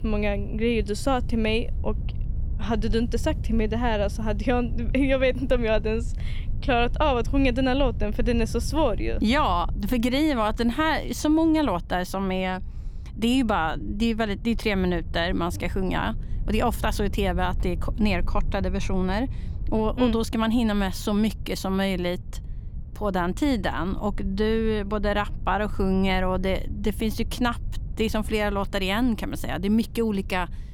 grejer du sa till mig och hade du inte sagt till mig det här så alltså hade jag, jag vet inte om jag hade ens klarat av att sjunga den här låten. För den är så svår. Ju. Ja, för att var att den här, så många låtar som är... Det är, ju bara, det, är väldigt, det är tre minuter man ska sjunga. Och Det är ofta så i tv att det är k- nedkortade versioner. Och, och Då ska man hinna med så mycket som möjligt på den tiden. Och Du både rappar och sjunger. och Det det finns ju knappt, det är som flera låtar igen kan man säga. Det är mycket olika